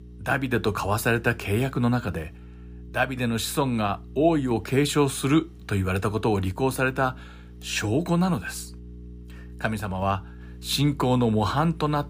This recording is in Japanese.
ダビデと交わされた契約の中で、ダビデの子孫が王位を継承すると言われたことを履行された証拠なのです。神様は信仰の模範とな